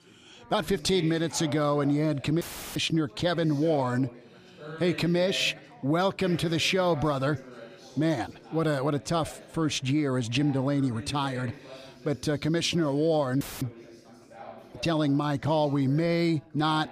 about 15 minutes ago, and you had Commissioner Kevin Warren. Hey, Commish, welcome to the show, brother. Man, what a what a tough first year as Jim Delaney retired, but uh, Commissioner Warren. Telling my call, we may not